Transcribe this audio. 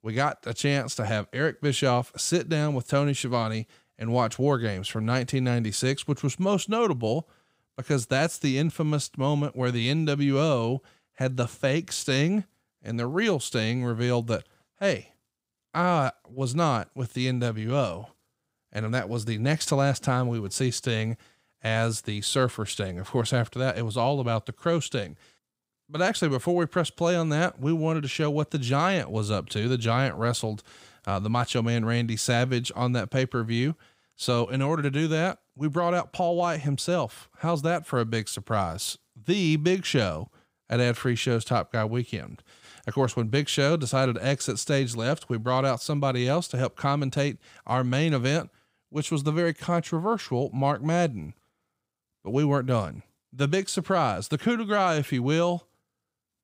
we got a chance to have Eric Bischoff sit down with Tony Schiavone and watch War Games from 1996, which was most notable because that's the infamous moment where the NWO had the fake Sting and the real Sting revealed that, hey, I was not with the NWO. And that was the next to last time we would see Sting. As the Surfer Sting. Of course, after that, it was all about the Crow Sting. But actually, before we press play on that, we wanted to show what the Giant was up to. The Giant wrestled uh, the Macho Man Randy Savage on that pay per view. So, in order to do that, we brought out Paul White himself. How's that for a big surprise? The Big Show at Ad Free Show's Top Guy Weekend. Of course, when Big Show decided to exit stage left, we brought out somebody else to help commentate our main event, which was the very controversial Mark Madden. But we weren't done. The big surprise, the coup de grace, if you will,